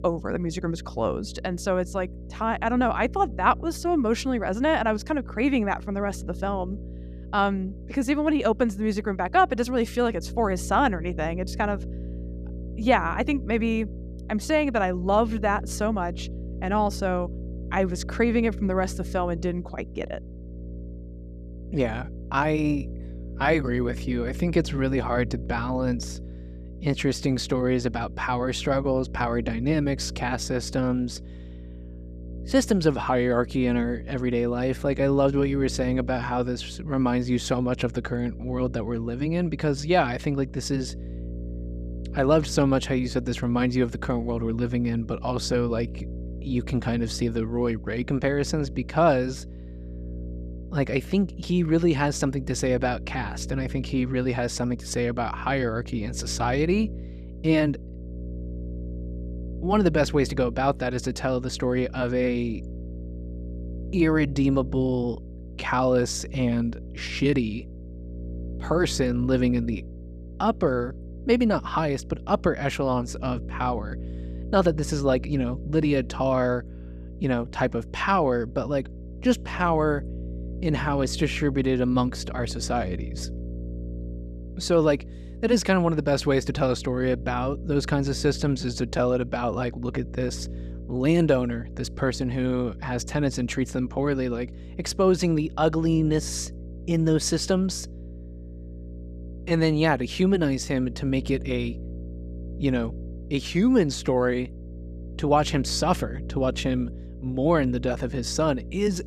over. The music room is closed. And so it's like, I don't know. I thought that was so emotionally resonant. And I was kind of craving that from the rest of the film. Um, because even when he opens the music room back up, it doesn't really feel like it's for his son or anything. It's just kind of, yeah, I think maybe I'm saying that I loved that so much. And also, I was craving it from the rest of the film and didn't quite get it. Yeah. I. I agree with you. I think it's really hard to balance interesting stories about power struggles, power dynamics, caste systems, systems of hierarchy in our everyday life. Like, I loved what you were saying about how this reminds you so much of the current world that we're living in. Because, yeah, I think, like, this is. I loved so much how you said this reminds you of the current world we're living in, but also, like, you can kind of see the Roy Ray comparisons because like i think he really has something to say about caste and i think he really has something to say about hierarchy and society and one of the best ways to go about that is to tell the story of a irredeemable callous and shitty person living in the upper maybe not highest but upper echelons of power not that this is like you know lydia tar you know type of power but like just power in how it's distributed amongst our societies so like that is kind of one of the best ways to tell a story about those kinds of systems is to tell it about like look at this landowner this person who has tenants and treats them poorly like exposing the ugliness in those systems and then yeah to humanize him to make it a you know a human story to watch him suffer to watch him mourn the death of his son is